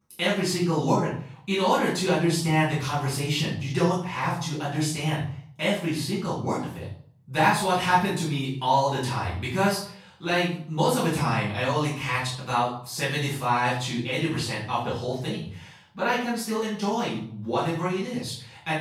every single word. In order to understand the conversation, you don't have to understand every single word of it. That's what happened to me all the time because, like, most of the time, I only catch about 75 to 80% of the whole thing, but I can still enjoy whatever it is. And